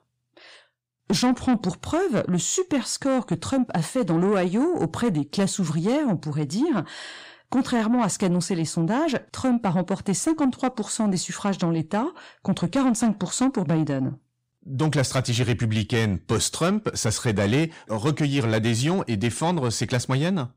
J'en prends pour preuve le super score que Trump a fait dans l'Ohio auprès des classes ouvrières, on pourrait dire. Contrairement à ce qu'annonçaient les sondages, Trump a remporté 53% des suffrages dans l'État contre 45% pour Biden. Donc la stratégie républicaine post-Trump, ça serait d'aller recueillir l'adhésion et défendre ces classes moyennes